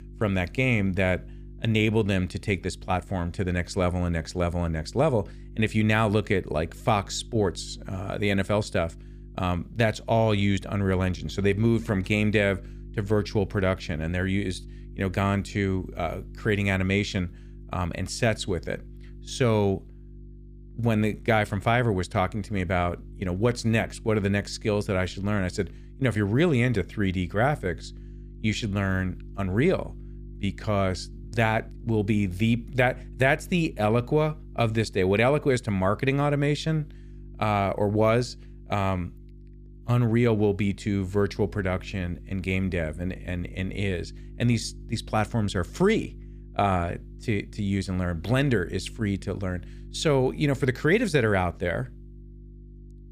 from that game that. Enabled them to take this platform to the next level and next level and next level. And if you now look at like Fox Sports, uh, the NFL stuff, um, that's all used Unreal Engine. So they've moved from game dev to virtual production, and they're used you know gone to uh, creating animation um, and sets with it. So when the guy from Fiverr was talking to me about you know what's next, what are the next skills that I should learn, I said you know if you're really into 3D graphics, you should learn Unreal. Because that will be the that that's the eloqua of this day. What eloqua is to marketing automation uh, or was, um, Unreal will be to virtual production and game dev and and and is. And these these platforms are free uh to to use and learn. Blender is free to learn. So, you know, for the creatives that are out there,